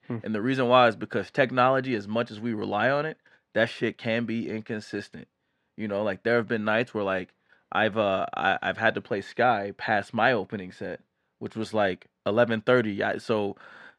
And the reason why is because technology, as much as we rely on it, that shit can be inconsistent. You know, like there have been nights where like I've uh I have had to play Sky past my opening set, which was like 11:30. So